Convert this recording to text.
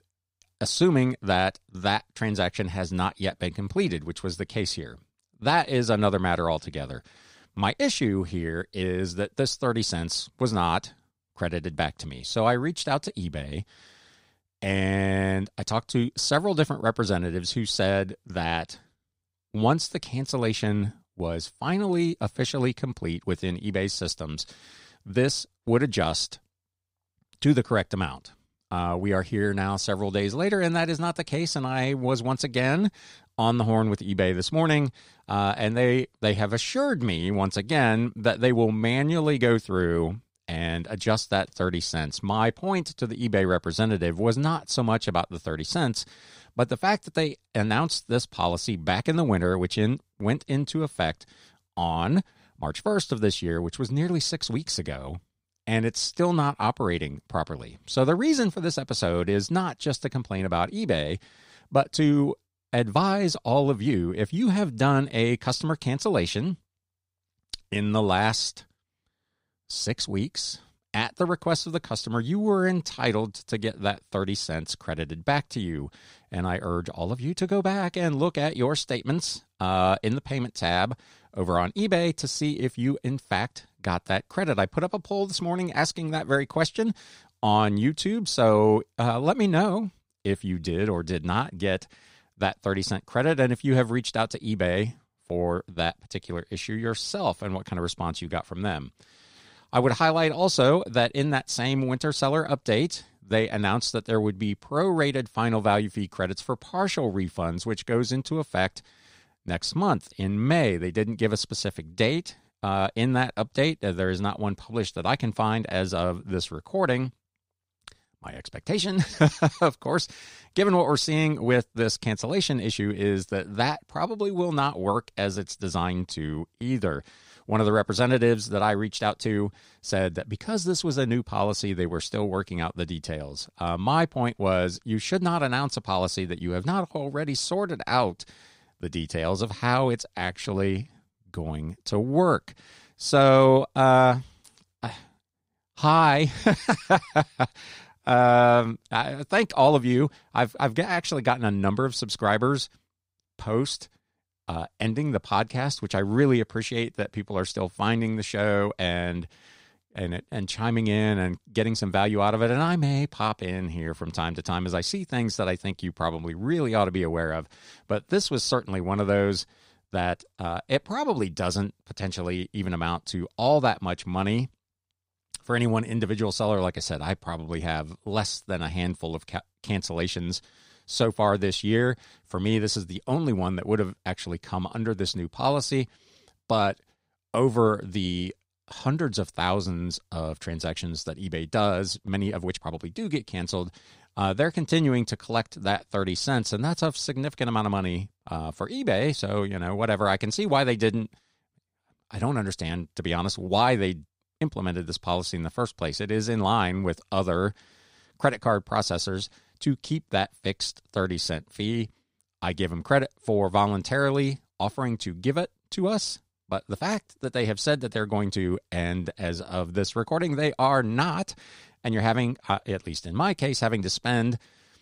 assuming that that transaction has not yet been completed, which was the case here. That is another matter altogether. My issue here is that this 30 cents was not credited back to me. So I reached out to eBay and I talked to several different representatives who said that once the cancellation was finally officially complete within eBay systems, this would adjust to the correct amount. Uh, we are here now several days later, and that is not the case. And I was once again on the horn with eBay this morning, uh, and they, they have assured me once again that they will manually go through and adjust that 30 cents. My point to the eBay representative was not so much about the 30 cents, but the fact that they announced this policy back in the winter, which in, went into effect on March 1st of this year, which was nearly six weeks ago. And it's still not operating properly. So, the reason for this episode is not just to complain about eBay, but to advise all of you if you have done a customer cancellation in the last six weeks at the request of the customer, you were entitled to get that 30 cents credited back to you. And I urge all of you to go back and look at your statements uh, in the payment tab over on eBay to see if you, in fact, Got that credit. I put up a poll this morning asking that very question on YouTube. So uh, let me know if you did or did not get that 30 cent credit and if you have reached out to eBay for that particular issue yourself and what kind of response you got from them. I would highlight also that in that same winter seller update, they announced that there would be prorated final value fee credits for partial refunds, which goes into effect next month in May. They didn't give a specific date. Uh, in that update, uh, there is not one published that I can find as of this recording. My expectation, of course, given what we're seeing with this cancellation issue, is that that probably will not work as it's designed to either. One of the representatives that I reached out to said that because this was a new policy, they were still working out the details. Uh, my point was you should not announce a policy that you have not already sorted out the details of how it's actually. Going to work, so uh, uh, hi. um, I Thank all of you. I've, I've g- actually gotten a number of subscribers post uh, ending the podcast, which I really appreciate that people are still finding the show and and it, and chiming in and getting some value out of it. And I may pop in here from time to time as I see things that I think you probably really ought to be aware of. But this was certainly one of those. That uh, it probably doesn't potentially even amount to all that much money for any one individual seller. Like I said, I probably have less than a handful of ca- cancellations so far this year. For me, this is the only one that would have actually come under this new policy, but over the Hundreds of thousands of transactions that eBay does, many of which probably do get canceled. Uh, they're continuing to collect that 30 cents, and that's a significant amount of money uh, for eBay. So, you know, whatever, I can see why they didn't. I don't understand, to be honest, why they implemented this policy in the first place. It is in line with other credit card processors to keep that fixed 30 cent fee. I give them credit for voluntarily offering to give it to us. But the fact that they have said that they're going to end as of this recording, they are not. And you're having, uh, at least in my case, having to spend